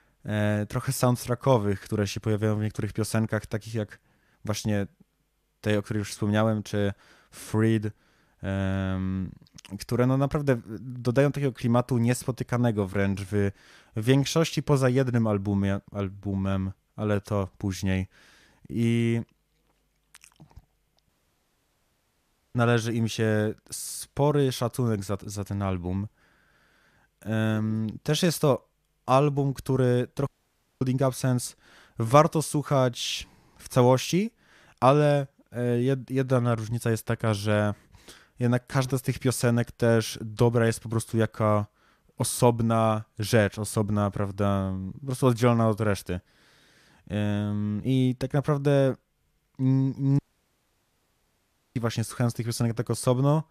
trochę soundtrackowych, które się pojawiają w niektórych piosenkach, takich jak Właśnie tej, o której już wspomniałem, czy Freed, um, które no naprawdę dodają takiego klimatu niespotykanego wręcz w większości poza jednym albumie, albumem, ale to później. I, należy im się spory szacunek za, za ten album. Um, też jest to album, który trochę Holding Absence warto słuchać w całości. Ale jedna różnica jest taka, że jednak każda z tych piosenek też dobra jest po prostu jaka osobna rzecz, osobna, prawda, po prostu oddzielona od reszty. I tak naprawdę niezbyt, traci właśnie słuchając tych piosenek tak osobno,